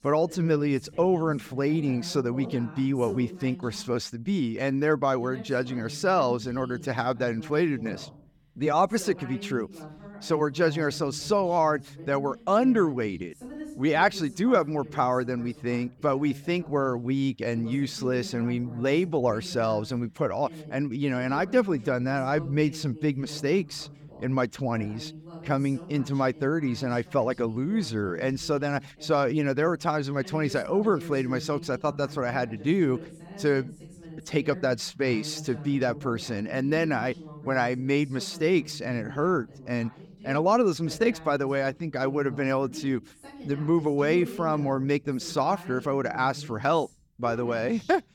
but ultimately it's overinflating so that we can be what we think we're supposed to be. And thereby we're judging ourselves in order to have that inflatedness. The opposite could be true. So we're judging ourselves so hard that we're underweighted. We actually do have more power than we think, but we think we're weak and useless and we label ourselves and we put all and you know, and I've definitely done that. I've made some big mistakes in my twenties coming into my 30s and I felt like a loser. And so then I so you know, there were times in my 20s I overinflated myself because I thought that's what I had to do to take up that space to be that person. And then I when I made mistakes and it hurt and and a lot of those mistakes, by the way, I think I would have been able to move away from or make them softer if i would have asked for help by the way